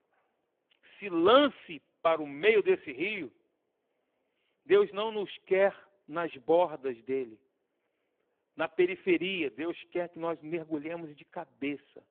se lance para o meio desse rio, Deus não nos quer nas bordas dele. Na periferia, Deus quer que nós mergulhemos de cabeça